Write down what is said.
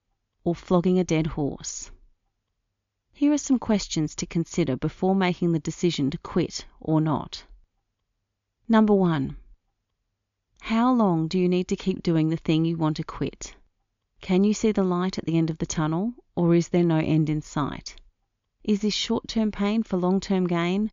or flogging a dead horse. Here are some questions to consider before making the decision to quit or not. Number one. How long do you need to keep doing the thing you want to quit? Can you see the light at the end of the tunnel or is there no end in sight? Is this short-term pain for long-term gain